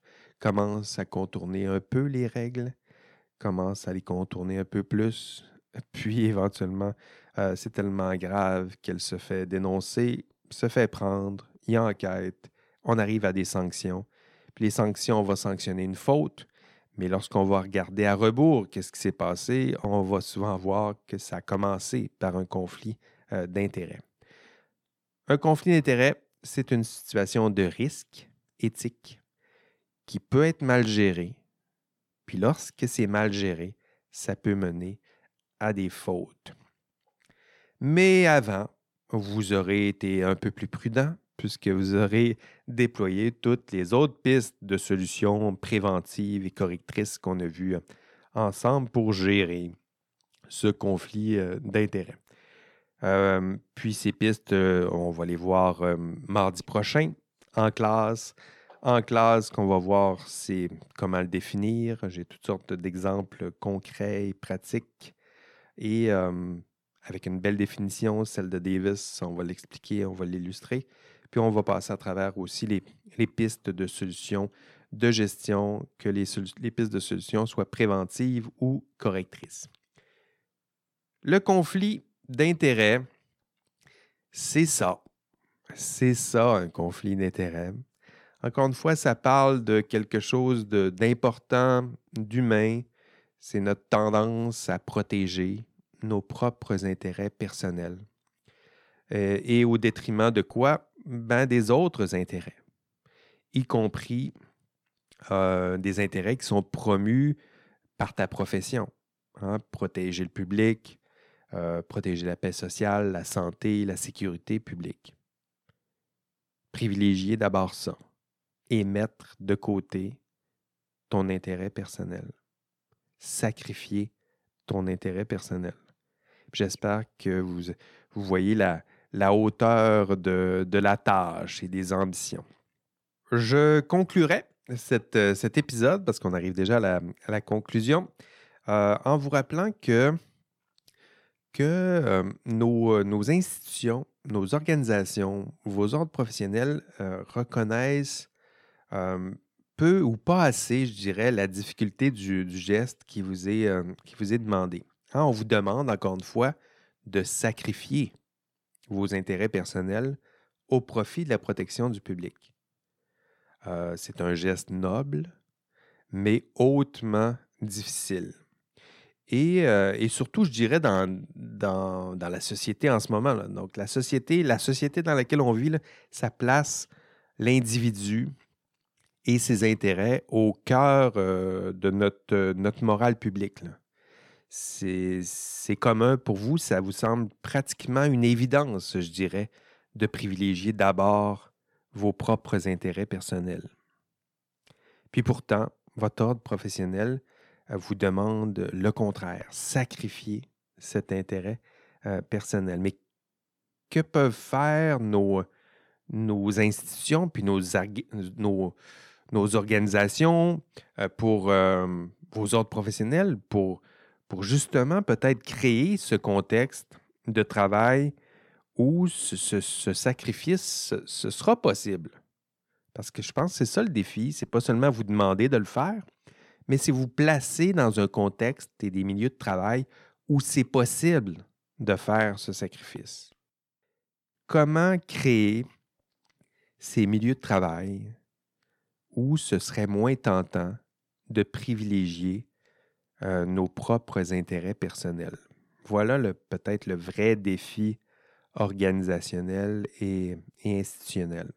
commence à contourner un peu les règles, commence à les contourner un peu plus, puis éventuellement, euh, c'est tellement grave qu'elle se fait dénoncer, se fait prendre, y enquête, on arrive à des sanctions. Puis les sanctions, on va sanctionner une faute. Mais lorsqu'on va regarder à rebours ce qui s'est passé, on va souvent voir que ça a commencé par un conflit d'intérêts. Un conflit d'intérêts, c'est une situation de risque éthique qui peut être mal gérée. Puis lorsque c'est mal géré, ça peut mener à des fautes. Mais avant, vous aurez été un peu plus prudent. Puisque vous aurez déployé toutes les autres pistes de solutions préventives et correctrices qu'on a vues ensemble pour gérer ce conflit d'intérêts. Euh, puis ces pistes, on va les voir euh, mardi prochain en classe. En classe, ce qu'on va voir, c'est comment le définir. J'ai toutes sortes d'exemples concrets et pratiques. Et euh, avec une belle définition, celle de Davis, on va l'expliquer, on va l'illustrer. Puis on va passer à travers aussi les, les pistes de solutions de gestion, que les, sol- les pistes de solutions soient préventives ou correctrices. Le conflit d'intérêts, c'est ça. C'est ça un conflit d'intérêt. Encore une fois, ça parle de quelque chose de, d'important d'humain. C'est notre tendance à protéger nos propres intérêts personnels. Euh, et au détriment de quoi? Ben, des autres intérêts, y compris euh, des intérêts qui sont promus par ta profession. Hein, protéger le public, euh, protéger la paix sociale, la santé, la sécurité publique. Privilégier d'abord ça et mettre de côté ton intérêt personnel. Sacrifier ton intérêt personnel. J'espère que vous, vous voyez la... La hauteur de, de la tâche et des ambitions. Je conclurai cet, cet épisode, parce qu'on arrive déjà à la, à la conclusion, euh, en vous rappelant que, que euh, nos, nos institutions, nos organisations, vos ordres professionnels euh, reconnaissent euh, peu ou pas assez, je dirais, la difficulté du, du geste qui vous est, euh, qui vous est demandé. Hein, on vous demande, encore une fois, de sacrifier vos intérêts personnels au profit de la protection du public. Euh, c'est un geste noble, mais hautement difficile. Et, euh, et surtout, je dirais dans, dans dans la société en ce moment. Là. Donc la société, la société dans laquelle on vit, là, ça place l'individu et ses intérêts au cœur euh, de notre euh, notre morale publique. Là. C'est, c'est commun pour vous, ça vous semble pratiquement une évidence, je dirais, de privilégier d'abord vos propres intérêts personnels. Puis pourtant, votre ordre professionnel vous demande le contraire, sacrifier cet intérêt euh, personnel. Mais que peuvent faire nos, nos institutions, puis nos, nos, nos, nos organisations euh, pour euh, vos ordres professionnels pour. Pour justement peut-être créer ce contexte de travail où ce, ce, ce sacrifice ce, ce sera possible. Parce que je pense que c'est ça le défi, c'est pas seulement vous demander de le faire, mais c'est vous placer dans un contexte et des milieux de travail où c'est possible de faire ce sacrifice. Comment créer ces milieux de travail où ce serait moins tentant de privilégier? Nos propres intérêts personnels. Voilà le, peut-être le vrai défi organisationnel et, et institutionnel.